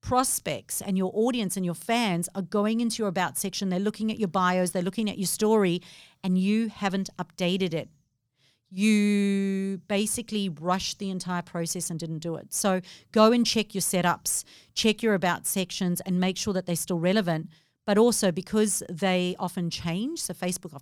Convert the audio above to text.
prospects and your audience and your fans are going into your about section they're looking at your bios they're looking at your story and you haven't updated it you basically rushed the entire process and didn't do it so go and check your setups check your about sections and make sure that they're still relevant but also because they often change so facebook